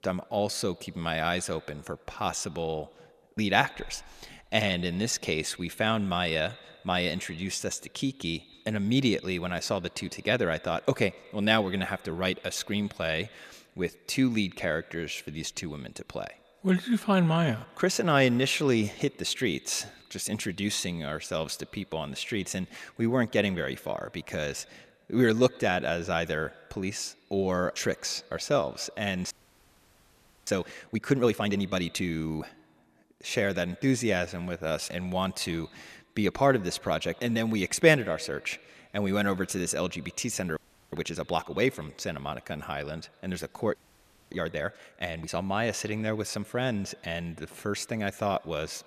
I'm also keeping my eyes open for possible lead actors. And in this case, we found Maya. Maya introduced us to Kiki. And immediately when I saw the two together, I thought, okay, well, now we're going to have to write a screenplay with two lead characters for these two women to play. Where did you find Maya? Chris and I initially hit the streets, just introducing ourselves to people on the streets. And we weren't getting very far because we were looked at as either police or tricks ourselves. And so we couldn't really find anybody to share that enthusiasm with us and want to be a part of this project. And then we expanded our search and we went over to this LGBT center, which is a block away from Santa Monica and Highland. And there's a courtyard there. And we saw Maya sitting there with some friends. And the first thing I thought was,